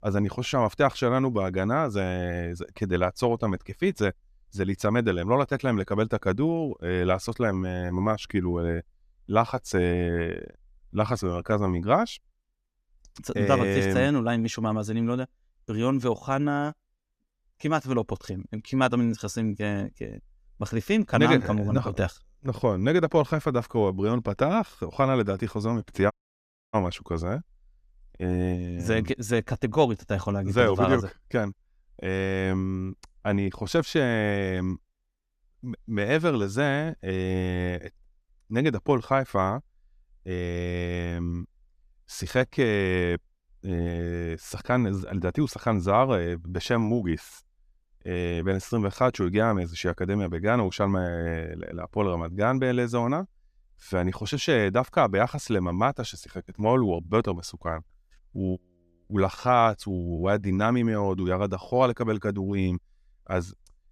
אז אני חושב שהמפתח שלנו בהגנה, זה-, זה כדי לעצור אותם התקפית, זה... זה להיצמד אליהם, לא לתת להם לקבל את הכדור, לעשות להם ממש כאילו לחץ לחץ במרכז המגרש. תודה רבה. צריך לציין, אולי מישהו מהמאזינים, לא יודע, בריון ואוחנה כמעט ולא פותחים. הם כמעט אמין נכנסים כמחליפים, קנאן כמובן פותח. נכון, נגד הפועל חיפה דווקא הבריון פתח, אוחנה לדעתי חוזר מפציעה או משהו כזה. זה קטגורית, אתה יכול להגיד את הדבר הזה. זהו, בדיוק, כן. אני חושב ש... מעבר לזה, נגד הפועל חיפה שיחק שחקן, לדעתי הוא שחקן זר בשם מוגיס, בן 21, שהוא הגיע מאיזושהי אקדמיה בגן, הוא שאל להפועל רמת גן באיזה עונה, ואני חושב שדווקא ביחס לממטה ששיחק אתמול, הוא הרבה יותר מסוכן. הוא, הוא לחץ, הוא, הוא היה דינמי מאוד, הוא ירד אחורה לקבל כדורים, אז...